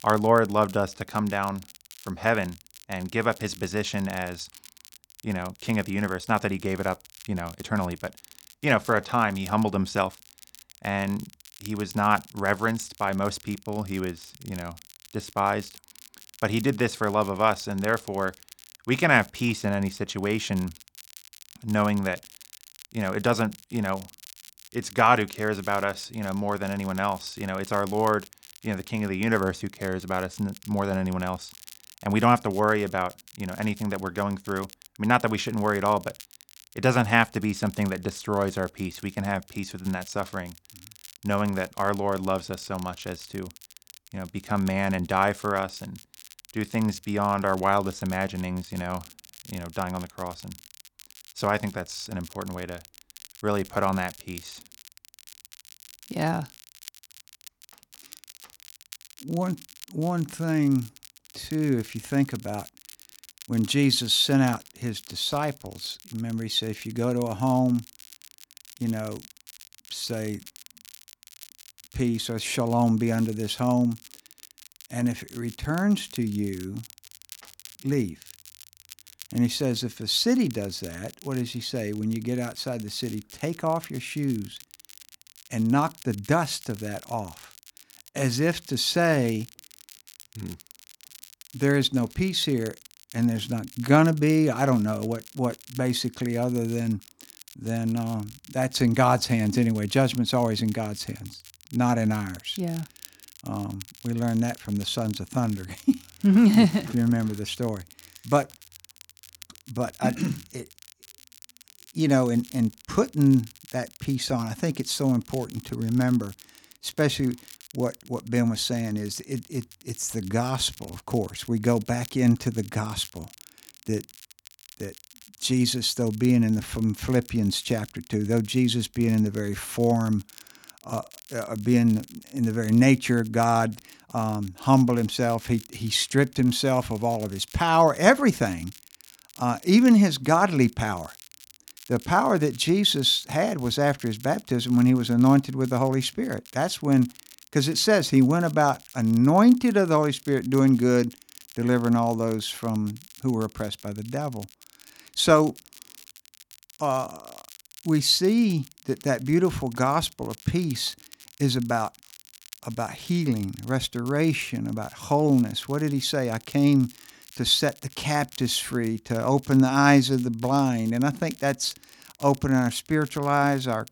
our Lord loved us to come down from heaven and give up his position as you know, king of the universe, not that he gave it up you know, eternally, but you know for a time he humbled himself and he was not reverenced by most people. He was you know, despised. but he did this for love of us and therefore we can have peace in any situation knowing that you know it doesn't you know it's God who cares about us you know more than anyone else you know it's our lord you know the king of the universe who cares about us more than anyone else and we don't have to worry about you know anything that we're going through i mean not that we shouldn't worry at all but it doesn't have to be something that destroys our peace we can have peace within that suffering mm-hmm. knowing that our lord loves us so much as to you know become man and die for us and do things beyond our wildest imaginings you know you know dying on the cross and so I think that's an important way to really put on that peace. Yeah. One, one thing, too, if you think about when Jesus sent out his disciples, remember he said if you go to a home, you know, say peace or shalom, be under this home, and if it returns to you, leave and he says if a city does that what does he say when you get outside the city take off your shoes and knock the dust of that off as if to say hmm. there is no peace here and there's not gonna be i don't know what what basically other than, than um, that's in god's hands anyway judgment's always in god's hands not in ours yeah um, we learned that from the sons of thunder if you remember the story but but I, it, you know, and putting that piece on, I think it's so important to remember, especially what, what Ben was saying is it, it, it's the gospel. Of course, we go back into the gospel, that, that Jesus, though being in the from Philippians chapter two, though Jesus being in the very form, uh, uh, being in the very nature of God, um, humbled Himself. He, he stripped Himself of all of His power, everything. Uh, even his godly power the power that jesus had was after his baptism when he was anointed with the holy spirit that's when because it says he went about anointed of the holy spirit doing good delivering all those from who were oppressed by the devil so uh, we see that that beautiful gospel of peace is about about healing restoration about wholeness what did he say i came to set the captives free, to open the eyes of the blind. And I think that's opening our spiritual eyes, our